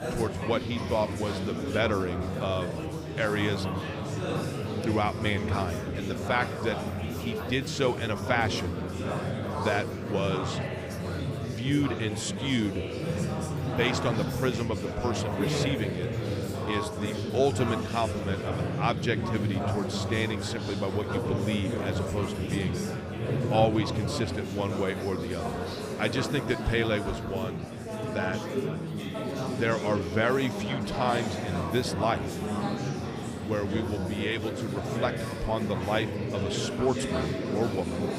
towards what he thought was the bettering of areas throughout mankind. And the fact that he did so in a fashion that was viewed and skewed Based on the prism of the person receiving it, is the ultimate complement of an objectivity towards standing simply by what you believe, as opposed to being always consistent one way or the other. I just think that Pele was one that there are very few times in this life where we will be able to reflect upon the life of a sportsman or woman.